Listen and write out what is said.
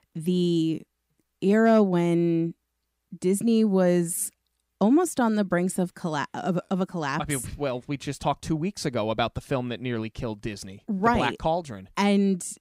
the era when Disney was. Almost on the brinks of colla- of, of a collapse. I mean, well, we just talked two weeks ago about the film that nearly killed Disney Right the Black cauldron. And